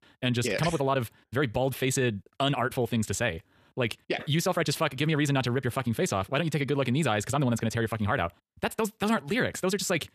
and just yeah. come up with a lot of very bald faced, unartful things to say. Like, yeah, you self righteous fuck, give me a reason not to rip your fucking face off. Why don't you take a good look in these eyes? Because I'm the one that's going to tear your fucking heart out. That's those those aren't lyrics. Those are just like